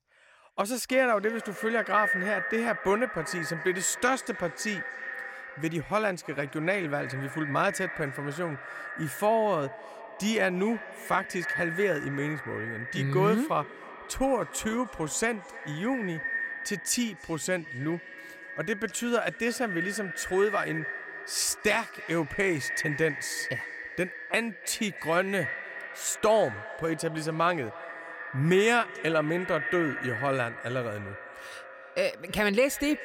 Og så sker der jo det hvis du følger grafen her, at det her bundeparti som bliver det største parti ved de hollandske regionalvalg, som vi fulgte meget tæt på information i foråret, de er nu faktisk halveret i meningsmålingerne. De er mm-hmm. gået fra 22 procent i juni til 10 procent nu. Og det betyder, at det, som vi ligesom troede var en stærk europæisk tendens, ja. den antigrønne storm på etablissementet, mere eller mindre død i Holland allerede nu. Æ, men kan man læse det